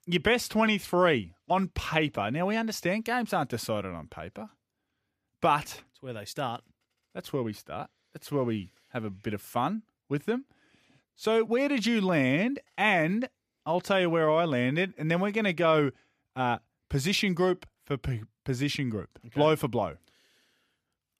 your best 23 on paper now we understand games aren't decided on paper but it's where they start that's where we start that's where we have a bit of fun with them so where did you land and i'll tell you where i landed and then we're going to go uh, position group for p- position group okay. blow for blow